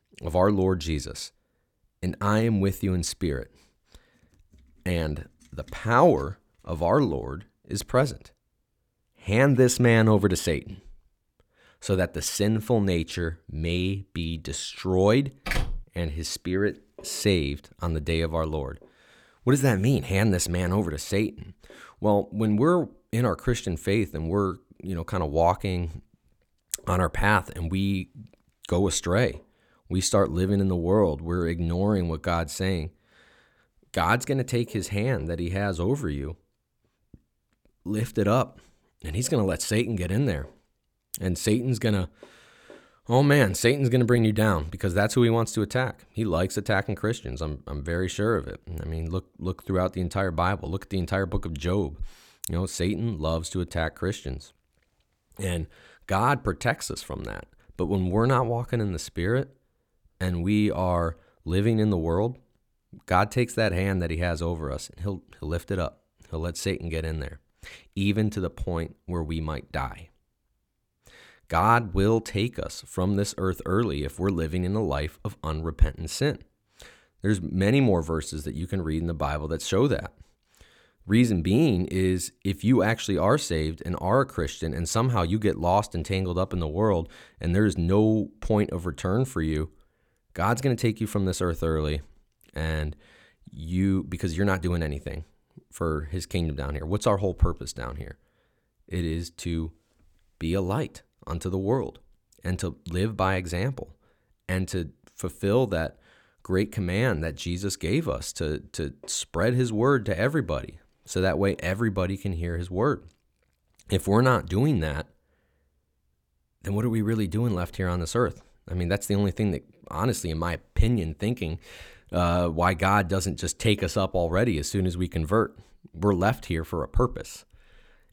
of our Lord Jesus, and I am with you in spirit, and the power of our Lord is present. Hand this man over to Satan so that the sinful nature may be destroyed and his spirit. Saved on the day of our Lord. What does that mean? Hand this man over to Satan. Well, when we're in our Christian faith and we're, you know, kind of walking on our path and we go astray, we start living in the world, we're ignoring what God's saying. God's going to take his hand that he has over you, lift it up, and he's going to let Satan get in there. And Satan's going to oh man satan's going to bring you down because that's who he wants to attack he likes attacking christians i'm, I'm very sure of it i mean look, look throughout the entire bible look at the entire book of job you know satan loves to attack christians and god protects us from that but when we're not walking in the spirit and we are living in the world god takes that hand that he has over us and he'll, he'll lift it up he'll let satan get in there even to the point where we might die god will take us from this earth early if we're living in a life of unrepentant sin. there's many more verses that you can read in the bible that show that. reason being is if you actually are saved and are a christian and somehow you get lost and tangled up in the world and there is no point of return for you, god's going to take you from this earth early. and you, because you're not doing anything for his kingdom down here, what's our whole purpose down here? it is to be a light. Unto the world and to live by example and to fulfill that great command that Jesus gave us to, to spread his word to everybody so that way everybody can hear his word. If we're not doing that, then what are we really doing left here on this earth? I mean, that's the only thing that, honestly, in my opinion, thinking uh, why God doesn't just take us up already as soon as we convert. We're left here for a purpose.